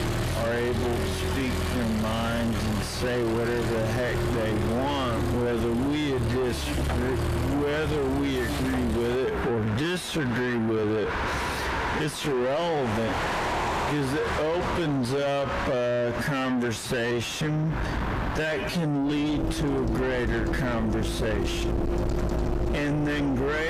are able to speak their minds and say whatever the heck they want, whether we disagree, whether we agree with it or disagree with it. It's irrelevant because it opens up a conversation that can lead to a greater conversation, and then